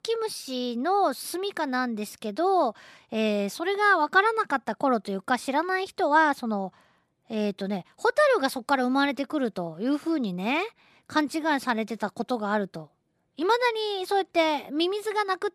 虫の住みかなんですけど、えー、それが分からなかった頃というか、知らない人は、その、えっ、ー、とね、ホタルがそこから生まれてくるというふうにね、勘違いされてたことがあると。未だにそうやってミミズがなく